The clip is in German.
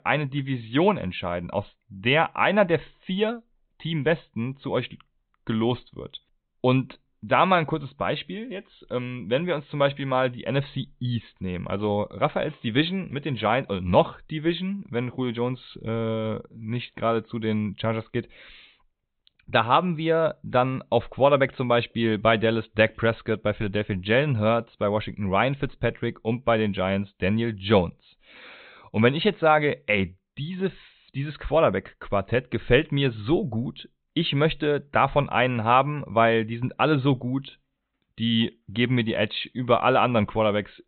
eine Division entscheiden. Aus der einer der vier Team besten zu euch gelost wird. Und da mal ein kurzes Beispiel jetzt. Ähm, wenn wir uns zum Beispiel mal die NFC East nehmen, also Rafaels Division mit den Giants und noch Division, wenn Julio Jones äh, nicht gerade zu den Chargers geht, da haben wir dann auf Quarterback zum Beispiel bei Dallas Dak Prescott, bei Philadelphia Delfin, Jalen Hurts, bei Washington Ryan Fitzpatrick und bei den Giants Daniel Jones. Und wenn ich jetzt sage, ey diese dieses Quarterback-Quartett gefällt mir so gut. Ich möchte davon einen haben, weil die sind alle so gut. Die geben mir die Edge über alle anderen Quarterbacks